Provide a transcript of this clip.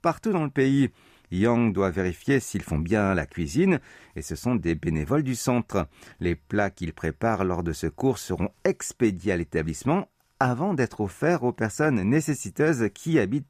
partout dans le pays. Yang doit vérifier s'ils font bien la cuisine et ce sont des bénévoles du centre. Les plats qu'ils préparent lors de ce cours seront expédiés à l'établissement avant d'être offerts aux personnes nécessiteuses qui